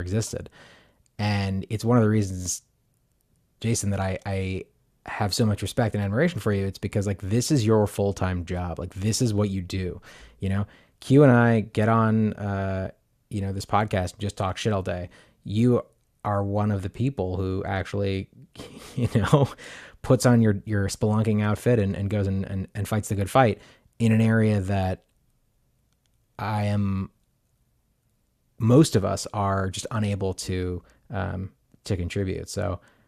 existed. And it's one of the reasons Jason that I I have so much respect and admiration for you it's because like this is your full-time job. Like this is what you do, you know. Q and I get on uh you know this podcast and just talk shit all day. You are one of the people who actually you know puts on your, your spelunking outfit and, and goes and, and, and fights the good fight in an area that I am most of us are just unable to um, to contribute. So